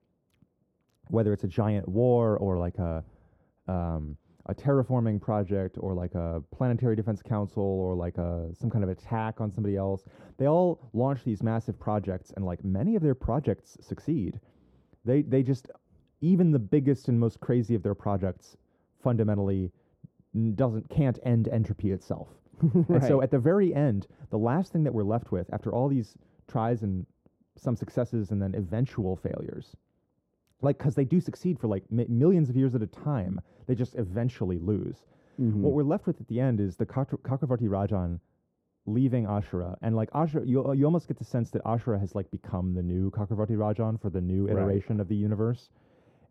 whether it's a giant war or like a. Um, a terraforming project or like a planetary defense council or like a some kind of attack on somebody else they all launch these massive projects and like many of their projects succeed they they just even the biggest and most crazy of their projects fundamentally doesn't can't end entropy itself and right. so at the very end the last thing that we're left with after all these tries and some successes and then eventual failures like cuz they do succeed for like mi- millions of years at a time they just eventually lose mm-hmm. what we're left with at the end is the kakravarti rajan leaving ashura and like ashura you you almost get the sense that ashura has like become the new kakravarti rajan for the new iteration right. of the universe